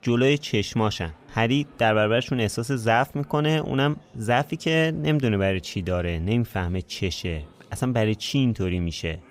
جلوی چشماشن هری در برابرشون احساس ضعف میکنه اونم ضعفی که نمیدونه برای چی داره نمیفهمه چشه اصلا برای چی اینطوری میشه